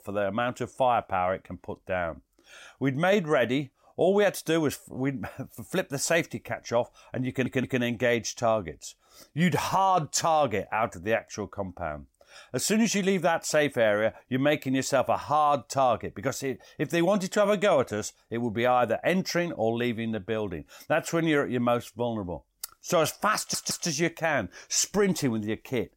for the amount of firepower it can put down. We'd made ready all we had to do was we'd flip the safety catch off and you can engage targets. You'd hard target out of the actual compound. As soon as you leave that safe area, you're making yourself a hard target because if they wanted to have a go at us, it would be either entering or leaving the building. That's when you're at your most vulnerable. So, as fast as you can, sprinting with your kit.